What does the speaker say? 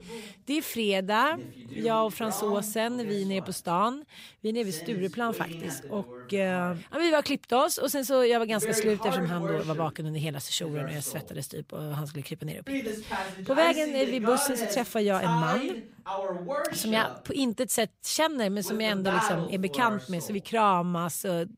Det är fredag. Jag och fransosen, vi är nere på stan. Vi är nere vid Stureplan faktiskt. Och, eh... ja, vi var och oss och sen så, jag var ganska slut eftersom han då var vaken under hela sessionen och jag svettades typ och han skulle krypa ner och pitta dit På vägen vid bussen så träffar jag en man. Som jag på intet sätt känner men som jag ändå liksom är bekant med. Så vi kramas och,